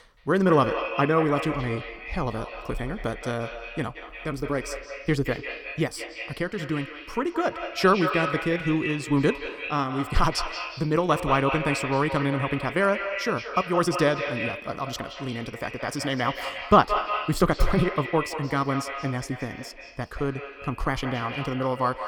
we're in the middle of it. I know we left you on a hell of a cliffhanger, but, uh, you know, them's the breaks. Here's the thing yes, our characters are doing pretty good. Sure, we've got the kid who is wounded. Um, we've got the middle left wide open thanks to Rory coming in and helping Cat Vera. Sure, up yours is dead. I Yeah, I'm just going to lean into the fact that that's his name now. But we've still got plenty of orcs and goblins and nasty things that could come crashing down into the middle of our